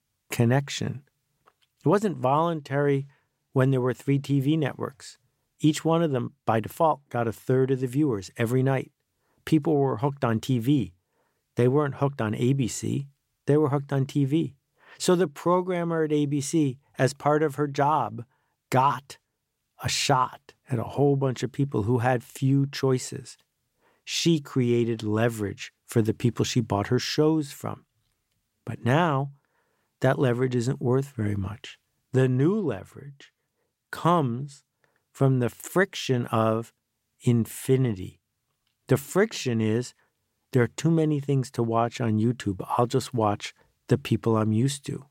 connection. It wasn't voluntary when there were three TV networks. Each one of them, by default, got a third of the viewers every night. People were hooked on TV. They weren't hooked on ABC, they were hooked on TV. So the programmer at ABC, as part of her job, got a shot at a whole bunch of people who had few choices. She created leverage for the people she bought her shows from. But now that leverage isn't worth very much. The new leverage comes from the friction of infinity. The friction is there are too many things to watch on YouTube. I'll just watch the people I'm used to.